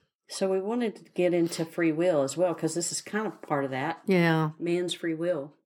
so we wanted to get into free will as well because this is kind of part of that yeah man's free will